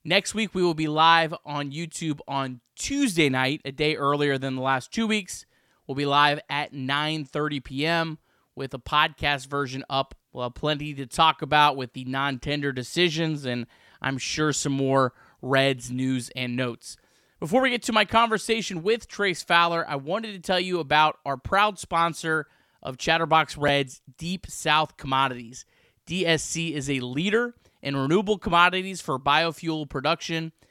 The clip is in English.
Next week we will be live on YouTube on Tuesday night, a day earlier than the last two weeks. We'll be live at 9:30 PM with a podcast version up. We'll have plenty to talk about with the non tender decisions, and I'm sure some more Reds news and notes. Before we get to my conversation with Trace Fowler, I wanted to tell you about our proud sponsor of Chatterbox Reds, Deep South Commodities. DSC is a leader in renewable commodities for biofuel production,